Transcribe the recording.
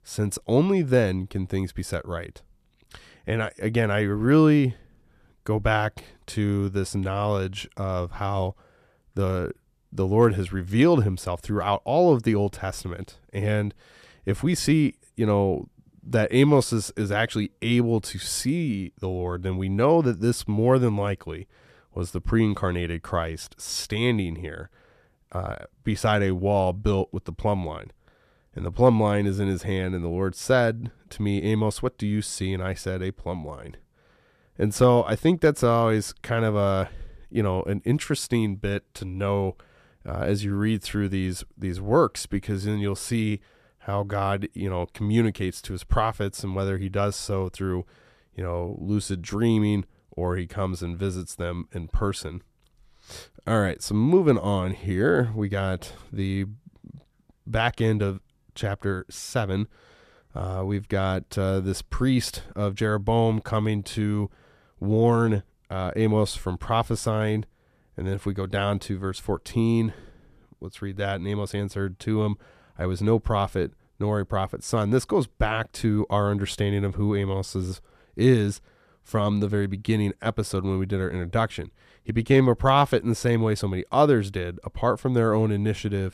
since only then can things be set right. And I, again, I really go back to this knowledge of how the, the Lord has revealed himself throughout all of the Old Testament and if we see you know that Amos is, is actually able to see the Lord then we know that this more than likely was the pre-incarnated Christ standing here uh, beside a wall built with the plumb line and the plumb line is in his hand and the Lord said to me, Amos, what do you see And I said a plumb line? And so I think that's always kind of a, you know, an interesting bit to know uh, as you read through these these works, because then you'll see how God, you know, communicates to his prophets, and whether he does so through, you know, lucid dreaming or he comes and visits them in person. All right, so moving on here, we got the back end of chapter seven. Uh, we've got uh, this priest of Jeroboam coming to. Warn uh, Amos from prophesying. And then, if we go down to verse 14, let's read that. And Amos answered to him, I was no prophet nor a prophet's son. This goes back to our understanding of who Amos is, is from the very beginning episode when we did our introduction. He became a prophet in the same way so many others did, apart from their own